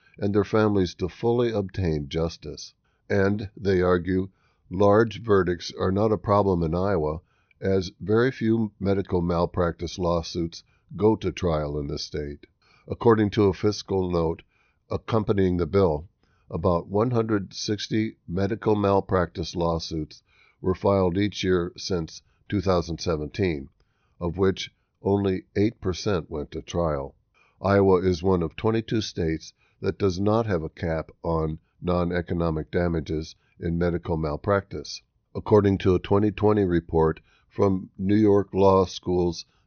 and their families to fully obtain justice. And, they argue, large verdicts are not a problem in Iowa, as very few medical malpractice lawsuits go to trial in the state. According to a fiscal note accompanying the bill, about 160 medical malpractice lawsuits were filed each year since 2017, of which only 8% went to trial. Iowa is one of 22 states that does not have a cap on non economic damages in medical malpractice. According to a 2020 report from New York Law School's